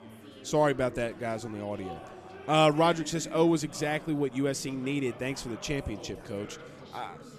Sorry about that, guys on the audio. Uh, Roderick says oh was exactly what USC needed. Thanks for the championship, coach.